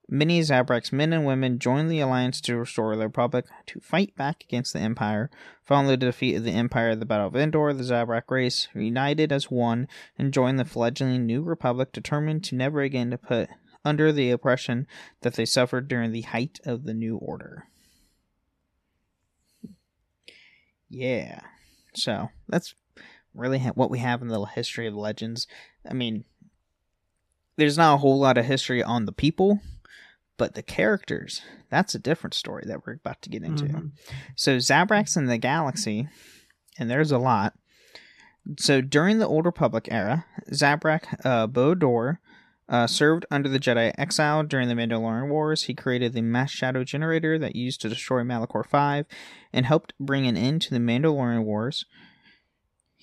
Many Zabrak's men and women joined the alliance to restore their Republic to fight back against the Empire. Following the defeat of the Empire, at the Battle of Endor, the Zabrak race reunited as one and joined the fledgling New Republic, determined to never again to put under the oppression that they suffered during the height of the New Order. Yeah, so that's really what we have in the history of Legends. I mean, there's not a whole lot of history on the people. But the characters—that's a different story that we're about to get into. Mm-hmm. So Zabrak's in the galaxy, and there's a lot. So during the Old Republic era, Zabrak uh, Bodor uh, served under the Jedi Exile during the Mandalorian Wars. He created the Mass Shadow Generator that used to destroy Malachor Five, and helped bring an end to the Mandalorian Wars.